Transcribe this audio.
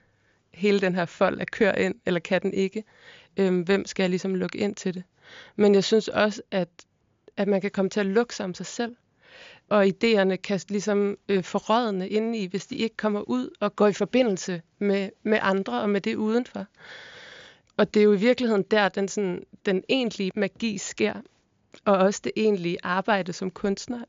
hele den her fold af køer ind, eller kan den ikke? Øhm, hvem skal jeg ligesom lukke ind til det? Men jeg synes også, at, at man kan komme til at lukke sig selv. Og idéerne kan ligesom øh, ind i, hvis de ikke kommer ud og går i forbindelse med, med andre og med det udenfor og det er jo i virkeligheden der den sådan den egentlige magi sker og også det egentlige arbejde som kunstner